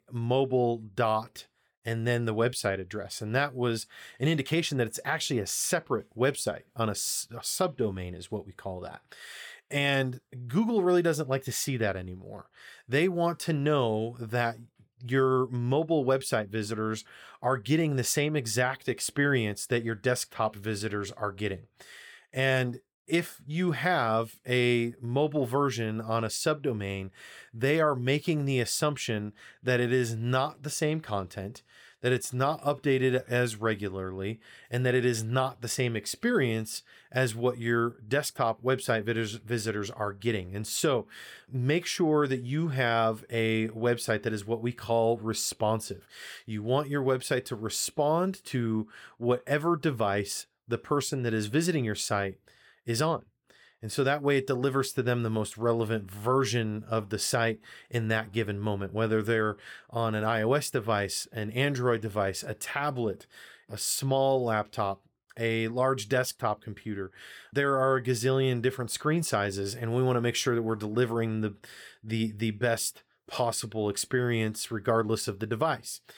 mobile dot and then the website address. And that was an indication that it's actually a separate website on a, a subdomain, is what we call that. And Google really doesn't like to see that anymore. They want to know that your mobile website visitors are getting the same exact experience that your desktop visitors are getting. And if you have a mobile version on a subdomain, they are making the assumption that it is not the same content, that it's not updated as regularly, and that it is not the same experience as what your desktop website visitors are getting. And so make sure that you have a website that is what we call responsive. You want your website to respond to whatever device the person that is visiting your site is on and so that way it delivers to them the most relevant version of the site in that given moment whether they're on an ios device an android device a tablet a small laptop a large desktop computer there are a gazillion different screen sizes and we want to make sure that we're delivering the, the the best possible experience regardless of the device